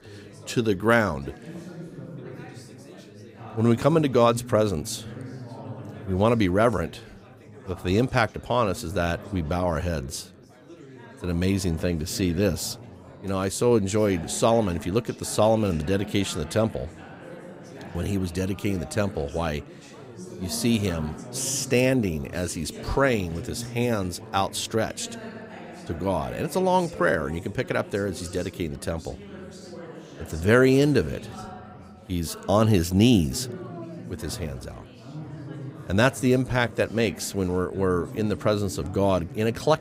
to the ground. When we come into God's presence, we want to be reverent, but the impact upon us is that we bow our heads. It's an amazing thing to see this. You know, I so enjoyed Solomon, if you look at the Solomon and the dedication of the temple when he was dedicating the temple, why you see him standing as he's praying with his hands outstretched to God and it's a long prayer and you can pick it up there as he's dedicating the temple but the very end of it he's on his knees with his hands out and that's the impact that makes when we're, we're in the presence of God in a